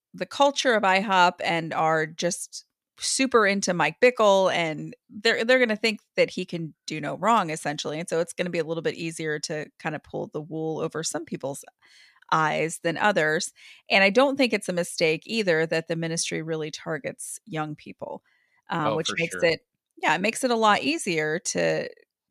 the culture of ihop and are just. Super into Mike Bickle, and they're they're gonna think that he can do no wrong essentially. and so it's gonna be a little bit easier to kind of pull the wool over some people's eyes than others. And I don't think it's a mistake either that the ministry really targets young people, uh, oh, which makes sure. it yeah, it makes it a lot easier to